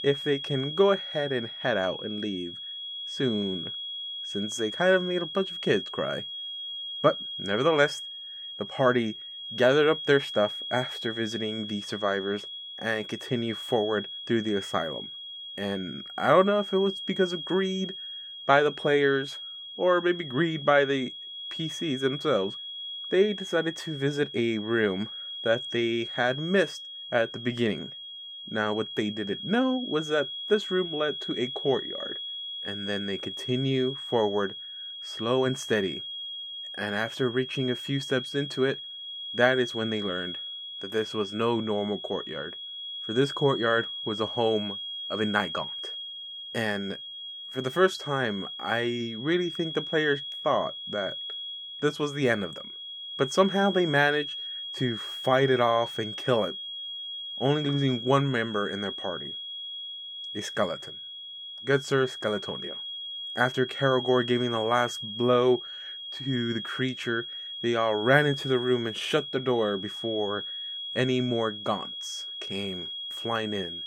if they can go ahead and head out and leave soon. Since they kind of made a bunch of kids cry. But nevertheless, the party gathered up their stuff after visiting the survivors and continued forward through the asylum. And I don't know if it was because of greed by the players or maybe greed by the PCs themselves, they decided to visit a room that they had missed at the beginning. Now, what they didn't know was that this room led to a courtyard. And then they continue forward slow and steady. And after reaching a few steps into it, that is when they learned that this was no normal courtyard. For this courtyard was the home of a Nygaunt. And for the first time, I really think the players thought that this was the end of them. But somehow they managed to fight it off and kill it, only losing one member in their party a skeleton. Good sir, Skeletonio. After Karagor giving the last blow to the creature, they all ran into the room and shut the door before any more gaunts came flying in